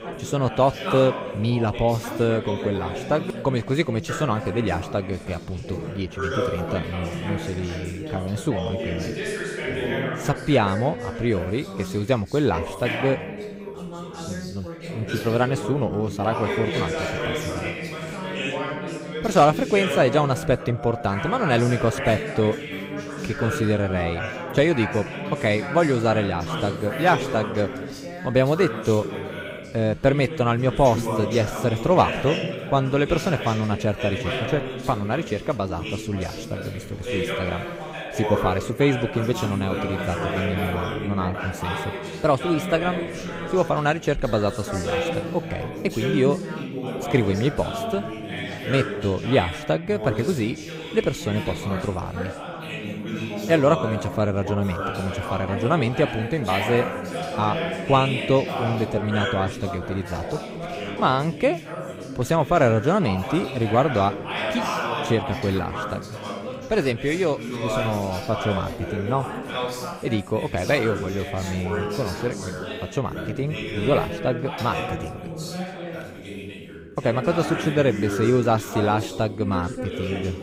ci sono tot mila post con quell'hashtag come, così come ci sono anche degli hashtag che appunto 10, 20, 30, non, non se li caga nessuno e quindi eh, sappiamo a priori che se usiamo quell'hashtag non, non ci troverà nessuno o sarà quel fortunato che passa di lì. Perciò, la frequenza è già un aspetto importante, ma non è l'unico aspetto che considererei. Cioè, io dico, ok, voglio usare gli hashtag. Gli hashtag, come abbiamo detto, eh, permettono al mio post di essere trovato. Quando le persone fanno una certa ricerca, cioè fanno una ricerca basata sugli hashtag, visto che su Instagram si può fare, su Facebook invece non è utilizzata, quindi non ha, non ha alcun senso. Però su Instagram si può fare una ricerca basata sugli hashtag, ok? E quindi io scrivo i miei post, metto gli hashtag, perché così le persone possono trovarmi. E allora comincio a fare ragionamenti, comincio a fare ragionamenti appunto in base a quanto un determinato hashtag è utilizzato, ma anche... Possiamo fare ragionamenti riguardo a chi cerca quell'hashtag. Per esempio io che sono, faccio marketing, no? E dico, ok, beh io voglio farmi conoscere, quindi faccio marketing, uso l'hashtag marketing. Ok, ma cosa succederebbe se io usassi l'hashtag marketing?